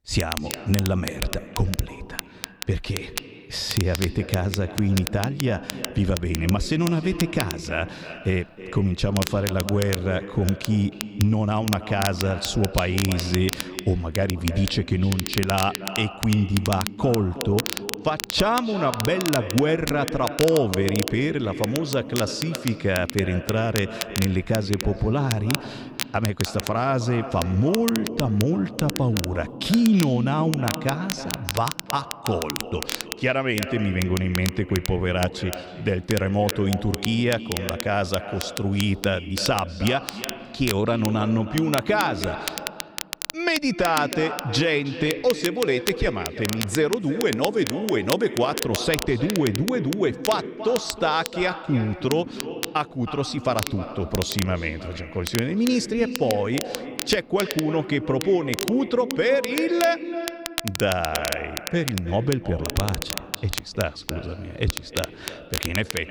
siamo nella merda completa perché se avete casa qui in Italia vi va bene ma se non avete casa e eh, Cominciamo a fare la guerra con chi non ha una casa al suo paese, o magari vi dice che non ce l'ha e quindi va accolto. Facciamo una bella guerra tra poveri per la famosa classifica per entrare nelle case popolari. A me questa frase fa molta, molta paura. Chi non ha una casa va accolto. Chiaramente mi vengono in mente quei poveracci del terremoto in Turchia con la casa costruita di sabbia, che ora non hanno più una casa. Meditate, gente, o se volete chiamatemi 0292947222 fatto sta che a Cutro... A Cutro si farà tutto prossimamente. C'è una commissione dei ministri e poi c'è qualcuno che propone Cutro per il. Dai, per il Nobel per la pace. E ci sta, scusami, e ci sta. Perché in